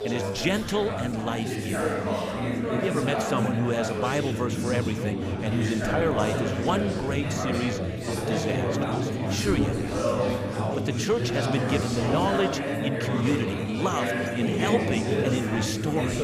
and is gentle and life giving. Have you ever met someone who has a Bible verse for everything and whose entire life is one great series of disasters? Sure you have. But the church has been given the knowledge in community, in love, in helping, and in